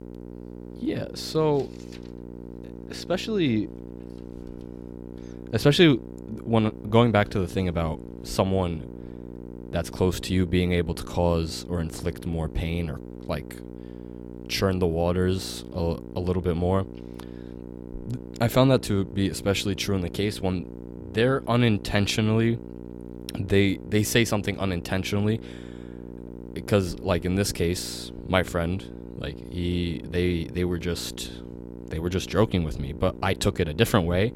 yeah, so especially especially when going back to the thing about someone that's close to you being able to cause or inflict more pain or like churn the waters a, a little bit more. I found that to be especially true in the case when they're unintentionally they they say something unintentionally cuz like in this case, my friend like he they they were just they were just joking with me but i took it a different way